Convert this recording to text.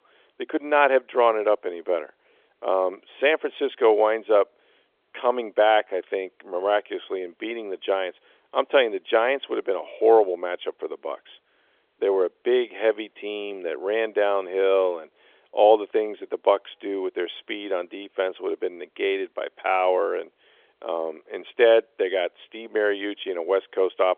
they could not have drawn it up any better um, san francisco winds up coming back i think miraculously and beating the giants i'm telling you the giants would have been a horrible matchup for the bucks they were a big heavy team that ran downhill and all the things that the bucks do with their speed on defense would have been negated by power and um, instead they got steve mariucci and a west coast